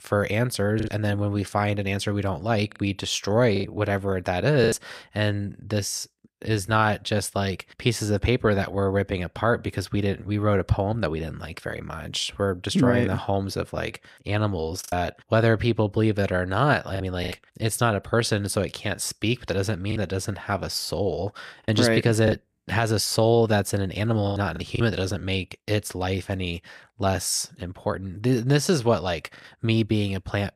for answers, and then when we find an answer we don't like, we destroy whatever that is. And this. Is not just like pieces of paper that we're ripping apart because we didn't. We wrote a poem that we didn't like very much. We're destroying right. the homes of like animals that, whether people believe it or not. I mean, like it's not a person, so it can't speak. But that doesn't mean that it doesn't have a soul. And just right. because it has a soul that's in an animal and not in a human, that doesn't make its life any less important. This is what like me being a plant